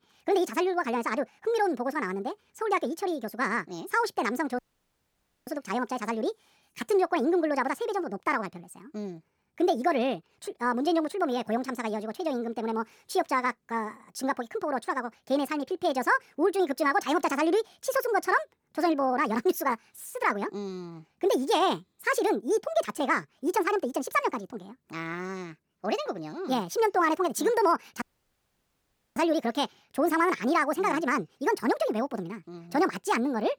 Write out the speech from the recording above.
그런데 이 자살률과 관련해서 아주 흥미로운 보고서가 나왔는데 서울대학교 이철희 교수가 예. 4 5 0대 남성 조소득 자영업자의 자살률이 같은 조건의 임금 근로자보다 3배 정도 높다라고 발표를 했어요. 그런데 음. 이거를 출, 어, 문재인 정부 출범 이후에 고용 참사가 이어지고 최저임금 때문에 뭐 취업자가 어, 증가폭이 큰 폭으로 추락하고 개인의 삶이 필패해져서 우울증이 급증하고 자영업자 자살률이 치솟은 것처럼 조선일보나 연합뉴스가 쓰더라고요. 그런데 음. 이게 사실은 이 통계 자체가 2004년부터 2013년까지 통계예요. 아 오래된 거군요. 음. 예, 1 0년동안에 통계. 지금도 음. 뭐 자살률이 그렇게 좋은 상황은 아니라고 생각을 하지만 이건 전형적인 왜곡 보도입니다. 음. 전혀 맞지 않는 거를